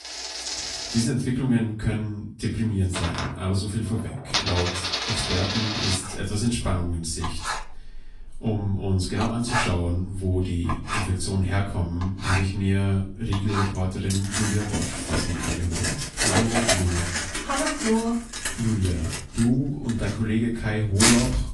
Diese Entwicklungen können deprimierend sein, aber so viel vorweg. Laut Experten ist etwas Entspannung in Sicht. Um uns genau anzuschauen, wo die Infektionen herkommen, habe ich mir Regioreporterin Julia Bosch vors Mikro geholt. Hallo Julia. Hallo Flo. Julia, du und dein Kollege Kai Holoch,